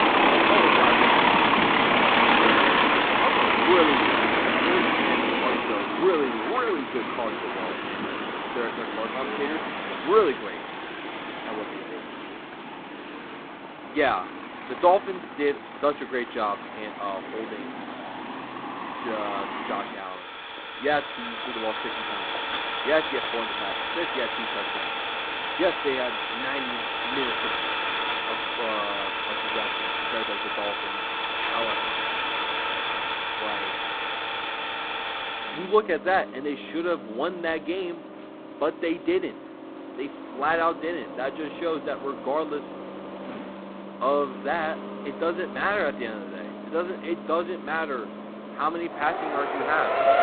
And also, shout out Dan Orlovsky because he I think he's really, really good as well. And also, really, him and RGD are really, really good college football analysts. Like, they're, they're color commentators. Really great at what they do. Yeah. The Dolphins did such a great job hand, uh holding to uh, Josh Allen. Yes, he threw the ball 60 times. Yes, he had 400 passing yards. Yes, he had two touchdowns. Yes, they had 90 minutes of. A, uh, a possession compared to like the dolphins however like you look at that and they should have won that game but they didn't they flat out didn't that just shows that regardless of that it doesn't matter at the end of the day it doesn't it doesn't matter how many passing yards you have